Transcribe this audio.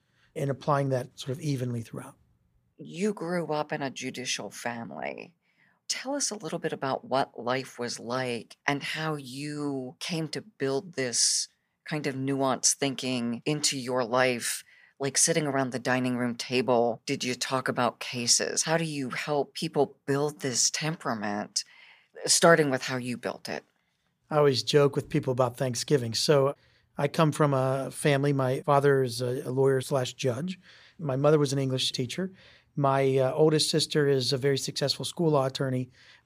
and applying that sort of evenly throughout. You grew up in a judicial family. Tell us a little bit about what life was like and how you came to build this kind of nuanced thinking into your life, like sitting around the dining room table. Did you talk about cases? How do you help people build this temperament, starting with how you built it? I always joke with people about Thanksgiving. So I come from a family. My father is a lawyer slash judge, my mother was an English teacher. My uh, oldest sister is a very successful school law attorney.